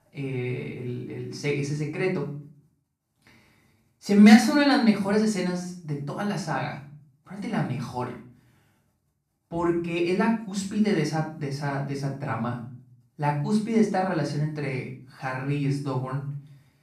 eh, el, el, ese secreto, se me hace una de las mejores escenas de toda la saga. Probablemente la mejor. Porque es la cúspide de esa, de, esa, de esa trama, la cúspide de esta relación entre Harry y Snowborn.